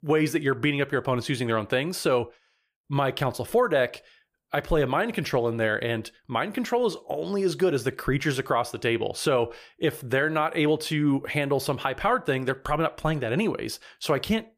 ways that you're beating up your opponents using their own things. So, my Council 4 deck, I play a mind control in there, and mind control is only as good as the creatures across the table. So, if they're not able to handle some high powered thing, they're probably not playing that anyways. So, I can't